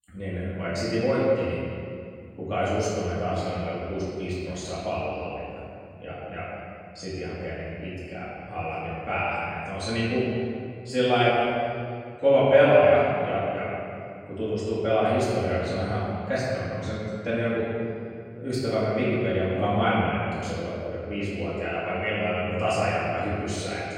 niin vaikka City voitti, niin kukaan ei uskonut, että Arsenalilla on 65 prosenttia pallohallinta. Ja, ja City hakee niin pitkää Haalandin päähän. Et on se niin kuin, kova pelaaja. Ja, ja, kun tutustuu pelaajan historiaan, niin se on ihan käsittämätön. Onko se nyt, te, niin ystävämme Wikipedian mukaan maailmanenäytöksiä olla viisivuotiaana vai milloin tasa niin tasajalka hypyssä,